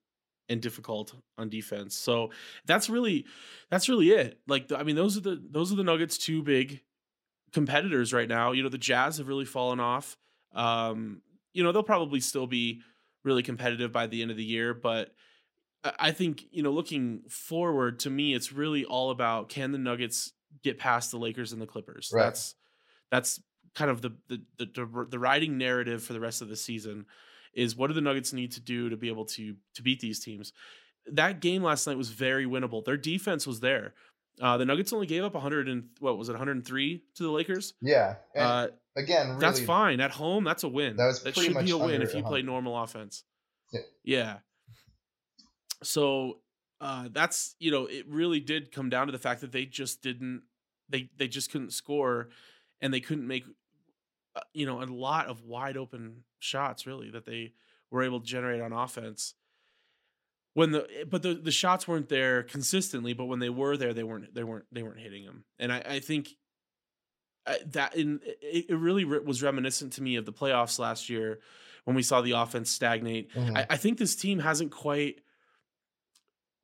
and difficult on defense. So that's really that's really it. Like I mean, those are the those are the Nuggets two big competitors right now. You know, the Jazz have really fallen off. Um, you know, they'll probably still be really competitive by the end of the year, but I think you know. Looking forward to me, it's really all about can the Nuggets get past the Lakers and the Clippers? Right. That's that's kind of the, the the the riding narrative for the rest of the season. Is what do the Nuggets need to do to be able to to beat these teams? That game last night was very winnable. Their defense was there. Uh, the Nuggets only gave up 100 and what was it 103 to the Lakers? Yeah. Uh, again, really, that's fine at home. That's a win. That was that should be a win if you 100. play normal offense. Yeah. yeah. So uh, that's you know it really did come down to the fact that they just didn't they they just couldn't score and they couldn't make uh, you know a lot of wide open shots really that they were able to generate on offense when the but the the shots weren't there consistently but when they were there they weren't they weren't they weren't hitting them and I I think that in it really was reminiscent to me of the playoffs last year when we saw the offense stagnate mm-hmm. I, I think this team hasn't quite.